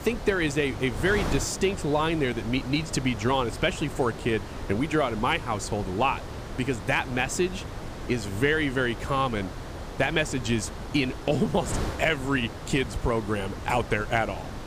think there is a, a very distinct line there that me- needs to be drawn, especially for a kid. And we draw it in my household a lot because that message is very, very common. That message is in almost every kid's program out there at all.